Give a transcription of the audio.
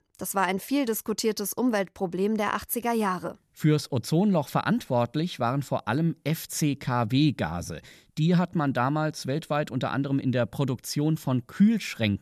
Das war ein viel diskutiertes Umweltproblem der 80er Jahre. Fürs Ozonloch verantwortlich waren vor allem FCKW-Gase. Die hat man damals weltweit unter anderem in der Produktion von